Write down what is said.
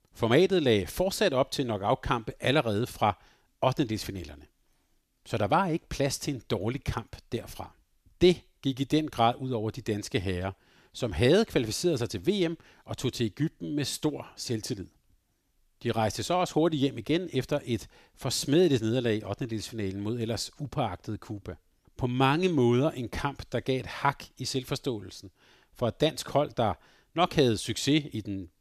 Formatet lagde fortsat op til nok afkampe allerede fra 8. Finalerne. Så der var ikke plads til en dårlig kamp derfra. Det gik i den grad ud over de danske herrer, som havde kvalificeret sig til VM og tog til Ægypten med stor selvtillid. De rejste så også hurtigt hjem igen efter et forsmedeligt nederlag i 8. mod ellers upåagtede Kuba. På mange måder en kamp, der gav et hak i selvforståelsen for et dansk hold, der nok havde succes i den